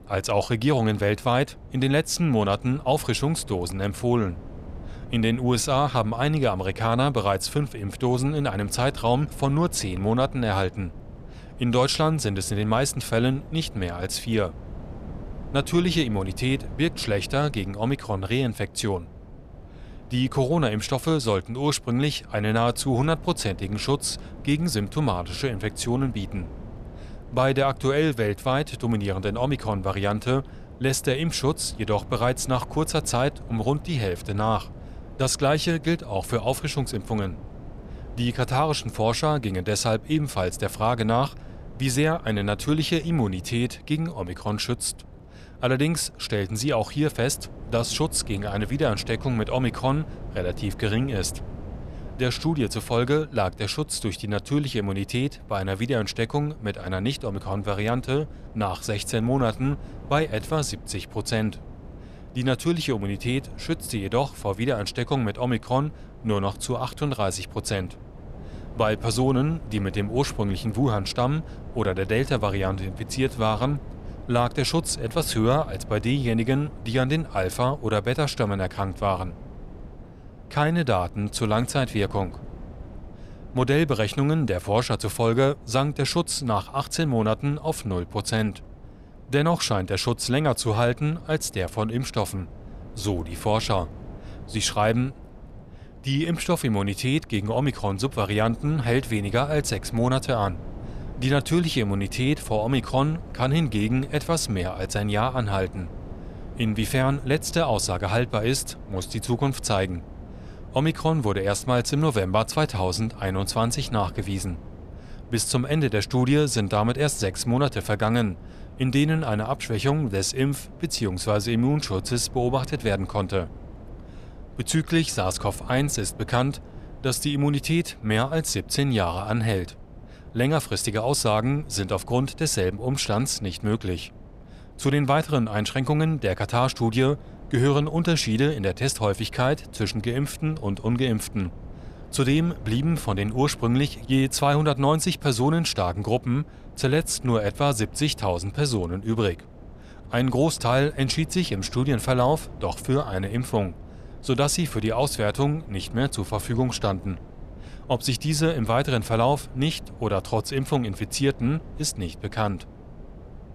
als auch Regierungen weltweit in den letzten Monaten Auffrischungsdosen empfohlen. In den USA haben einige Amerikaner bereits fünf Impfdosen in einem Zeitraum von nur zehn Monaten erhalten. In Deutschland sind es in den meisten Fällen nicht mehr als vier. Natürliche Immunität wirkt schlechter gegen Omikron-Reinfektion. Die Corona-Impfstoffe sollten ursprünglich einen nahezu hundertprozentigen Schutz gegen symptomatische Infektionen bieten. Bei der aktuell weltweit dominierenden Omikron-Variante lässt der Impfschutz jedoch bereits nach kurzer Zeit um rund die Hälfte nach. Das Gleiche gilt auch für Auffrischungsimpfungen. Die katharischen Forscher gingen deshalb ebenfalls der Frage nach, wie sehr eine natürliche Immunität gegen Omikron schützt. Allerdings stellten sie auch hier fest, dass Schutz gegen eine Wiederansteckung mit Omikron relativ gering ist. Der Studie zufolge lag der Schutz durch die natürliche Immunität bei einer Wiederansteckung mit einer Nicht-Omikron-Variante nach 16 Monaten bei etwa 70 Prozent. Die natürliche Immunität schützte jedoch vor Wiederansteckung mit Omikron nur noch zu 38 Prozent. Bei Personen, die mit dem ursprünglichen Wuhan-Stamm oder der Delta-Variante infiziert waren, Lag der Schutz etwas höher als bei denjenigen, die an den Alpha- oder Beta-Stämmen erkrankt waren? Keine Daten zur Langzeitwirkung. Modellberechnungen der Forscher zufolge sank der Schutz nach 18 Monaten auf 0%. Dennoch scheint der Schutz länger zu halten als der von Impfstoffen, so die Forscher. Sie schreiben: Die Impfstoffimmunität gegen Omikron-Subvarianten hält weniger als sechs Monate an. Die natürliche Immunität vor Omikron kann hingegen etwas mehr als ein Jahr anhalten. Inwiefern letzte Aussage haltbar ist, muss die Zukunft zeigen. Omikron wurde erstmals im November 2021 nachgewiesen. Bis zum Ende der Studie sind damit erst sechs Monate vergangen, in denen eine Abschwächung des Impf bzw. Immunschutzes beobachtet werden konnte. Bezüglich SARS-CoV-1 ist bekannt, dass die Immunität mehr als 17 Jahre anhält. Längerfristige Aussagen sind aufgrund desselben Umstands nicht möglich. Zu den weiteren Einschränkungen der Katar-Studie gehören Unterschiede in der Testhäufigkeit zwischen Geimpften und Ungeimpften. Zudem blieben von den ursprünglich je 290 Personen starken Gruppen zuletzt nur etwa 70.000 Personen übrig. Ein Großteil entschied sich im Studienverlauf doch für eine Impfung, sodass sie für die Auswertung nicht mehr zur Verfügung standen. Ob sich diese im weiteren Verlauf nicht oder trotz Impfung infizierten, ist nicht bekannt.